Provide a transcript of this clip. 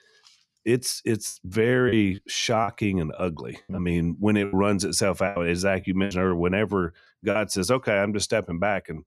it's it's very shocking and ugly i mean when it runs itself out as Zach, you mentioned earlier, whenever god says okay i'm just stepping back and